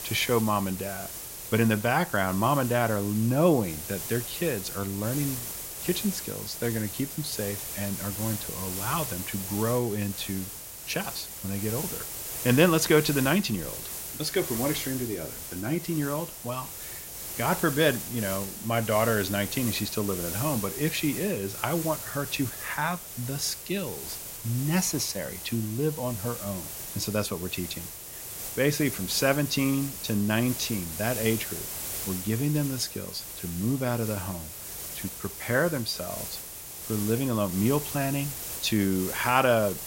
To show mom and dad. But in the background, mom and dad are knowing that their kids are learning kitchen skills. They're gonna keep them safe and are going to allow them to grow into chefs when they get older. And then let's go to the 19 year old. Let's go from one extreme to the other. The 19 year old, well, God forbid, you know, my daughter is 19 and she's still living at home. But if she is, I want her to have the skills necessary to live on her own. And so that's what we're teaching. Basically, from 17 to 19, that age group, we're giving them the skills to move out of the home, to prepare themselves for living alone, meal planning, to how to